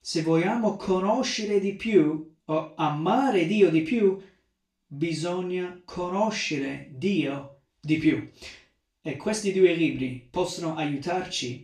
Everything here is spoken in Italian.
Se vogliamo conoscere di più o amare Dio di più, bisogna conoscere Dio di più. E questi due libri possono aiutarci?